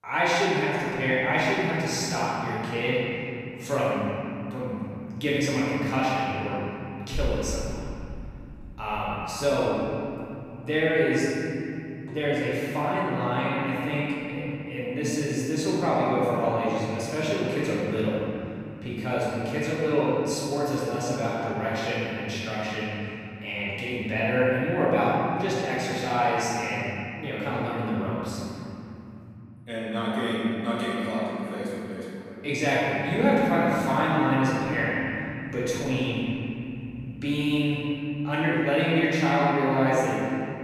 i shouldn't have to parent i shouldn't have to stop your kid from from giving someone a concussion or killing someone um so there is there is a fine line, I think, it, and this is this will probably go for all ages, but especially when kids are little. Because when kids are little, sports is less about direction and instruction and getting better and more about just exercise and, you know, kind of learning the ropes. And not getting not getting clocked in the face with a baseball bat. Exactly. You have to find a fine line as a parent between being under letting your child realize that